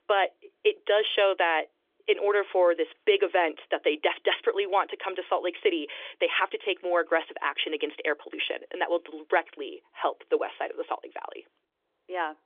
but it does show that in order for this big event that they def- desperately want to come to Salt Lake City, they have to take more aggressive action against air pollution and that will directly help the west side of the Salt Lake Valley. Yeah.